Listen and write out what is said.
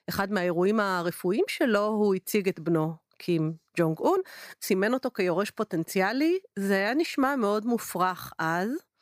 אחד מהאירועים הרפואיים שלו, הוא הציג את בנו קים ג'ונג און, סימן אותו כיורש פוטנציאלי, זה היה נשמע מאוד מופרך אז.